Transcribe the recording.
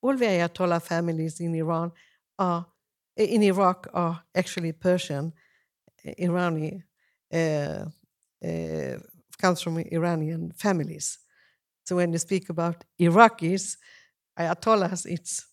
all the Ayatollah families in Iran are in iraq are uh, actually persian uh, irani uh, uh, comes from iranian families so when you speak about iraqis ayatollahs it's